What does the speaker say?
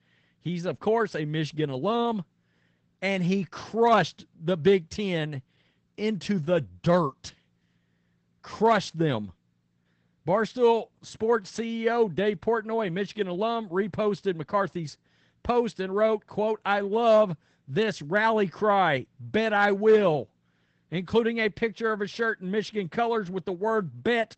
He's, of course, a Michigan alum, and he crushed the Big Ten into the dirt. Crushed them. Barstool Sports CEO Dave Portnoy, Michigan alum, reposted McCarthy's post and wrote, "Quote: I love this rally cry. Bet I will," including a picture of a shirt in Michigan colors with the word "Bet"